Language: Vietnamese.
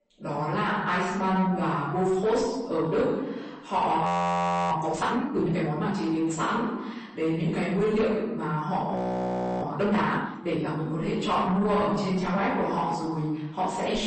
Đó là Iceman và Bofrost ở Đức họ có sẵn từ những cái món mà chế biến sẵn đến những cái nguyên liệu mà họ đông đá để mình có thể chọn mua ở trên trang web của họ rồi họ sẽ